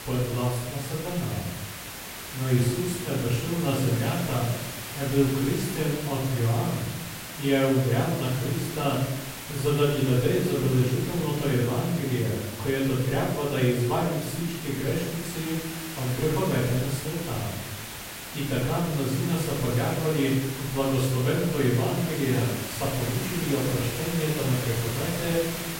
под властна сатана но no Ісус е дошил на земята, та е бил крестен от Йоанн і е умрял на креста, за да ні даде забележително то Євангеліє, коє то трябва да ізбаві всічкі грешниці от греховете на света. І така мнозина са повярвали в благословене то Євангеліє, са получили то на греховете